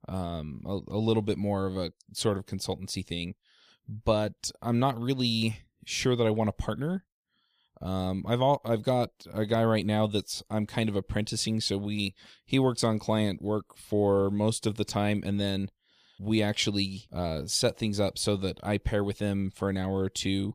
um, a, a little bit more of a sort of consultancy thing, but I'm not really sure that I want a partner. Um, I've all, I've got a guy right now that's, I'm kind of apprenticing. So we, he works on client work for most of the time. And then we actually, uh, set things up so that I pair with him for an hour or two